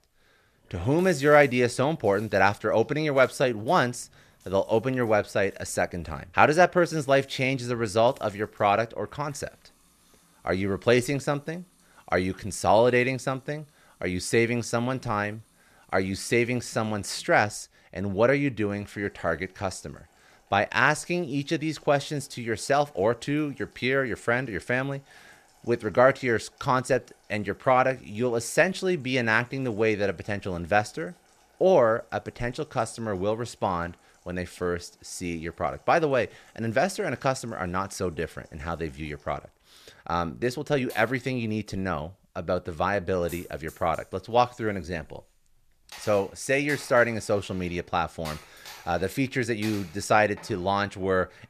To whom is your idea so important that after opening your website once, they'll open your website a second time? How does that person's life change as a result of your product or concept? Are you replacing something? Are you consolidating something? Are you saving someone time? Are you saving someone stress? And what are you doing for your target customer? By asking each of these questions to yourself or to your peer, your friend, or your family, with regard to your concept and your product, you'll essentially be enacting the way that a potential investor or a potential customer will respond when they first see your product. By the way, an investor and a customer are not so different in how they view your product. Um, this will tell you everything you need to know about the viability of your product. Let's walk through an example. So, say you're starting a social media platform. Uh, the features that you decided to launch were